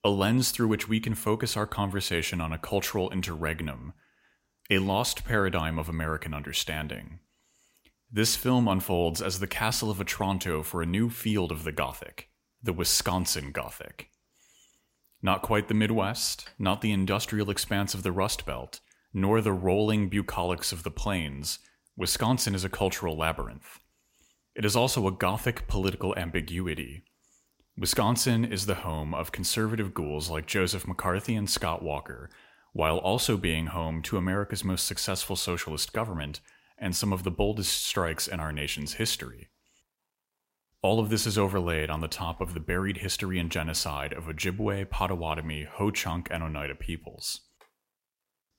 a lens through which we can focus our conversation on a cultural interregnum, a lost paradigm of American understanding. This film unfolds as the castle of a Toronto for a new field of the Gothic. The Wisconsin Gothic. Not quite the Midwest, not the industrial expanse of the Rust Belt, nor the rolling bucolics of the plains, Wisconsin is a cultural labyrinth. It is also a Gothic political ambiguity. Wisconsin is the home of conservative ghouls like Joseph McCarthy and Scott Walker, while also being home to America's most successful socialist government and some of the boldest strikes in our nation's history. All of this is overlaid on the top of the buried history and genocide of Ojibwe, Potawatomi, Ho Chunk, and Oneida peoples.